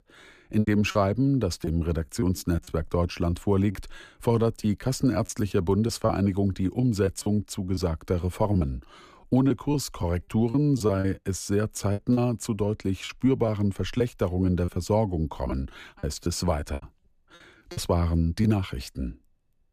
In dem Schreiben, das dem Redaktionsnetzwerk Deutschland vorliegt, fordert die Kassenärztliche Bundesvereinigung die Umsetzung zugesagter Reformen. Ohne Kurskorrekturen sei es sehr zeitnah zu deutlich spürbaren Verschlechterungen der Versorgung kommen, heißt es weiter. Das waren die Nachrichten.